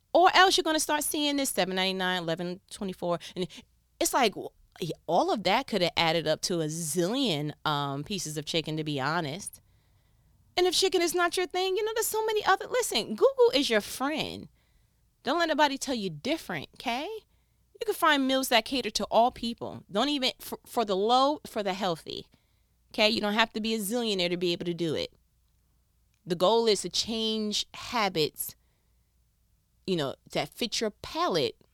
Or else you're gonna start seeing this 7.99, 11.24, and it's like all of that could have added up to a zillion um, pieces of chicken, to be honest. And if chicken is not your thing, you know there's so many other. Listen, Google is your friend. Don't let anybody tell you different, okay? You can find meals that cater to all people. Don't even, for, for the low, for the healthy. Okay, you don't have to be a zillionaire to be able to do it. The goal is to change habits, you know, that fit your palate,